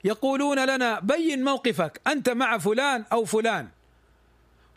يقولون لنا بين موقفك أنت مع فلان أو فلان